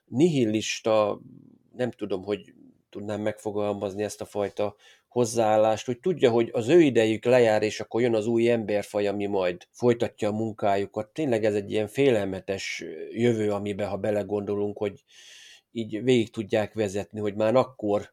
nihilista, nem tudom, hogy tudnám megfogalmazni ezt a fajta hozzáállást, hogy tudja, hogy az ő idejük lejár, és akkor jön az új emberfaj, ami majd folytatja a munkájukat. Tényleg ez egy ilyen félelmetes jövő, amiben, ha belegondolunk, hogy így végig tudják vezetni, hogy már akkor